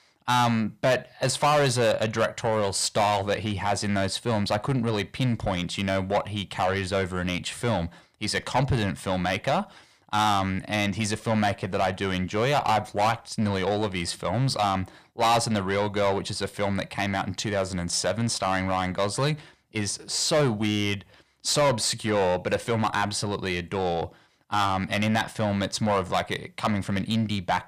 Um, but as far as a, a directorial style that he has in those films, I couldn't really pinpoint. You know what he carries over in each film. He's a competent filmmaker, um, and he's a filmmaker that I do enjoy. I've liked nearly all of his films. Um, Lars and the Real Girl, which is a film that came out in two thousand and seven, starring Ryan Gosling, is so weird, so obscure, but a film I absolutely adore. Um, and in that film, it's more of like a, coming from an indie